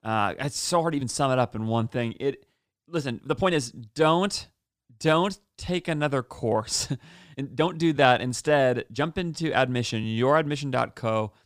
uh, it's so hard to even sum it up in one thing it listen the point is don't don't take another course and don't do that instead jump into admission youradmission.co